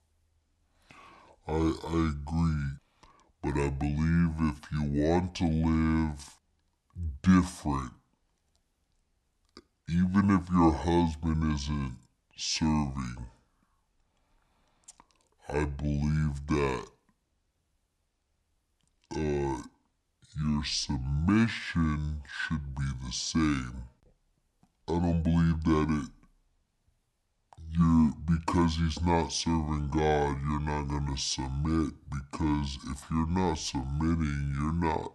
i, I agree. but i believe if you want to live different, even if your husband isn't serving, I believe that uh, your submission should be the same. I don't believe that it you're because he's not serving God. You're not going to submit because if you're not submitting, you're not